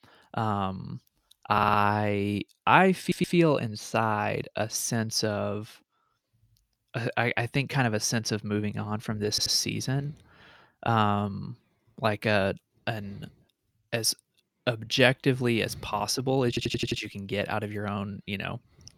Um, I, I feel inside a sense of, I, I think kind of a sense of moving on from this season. Um, like, a an, as objectively as possible as you can get out of your own, you know,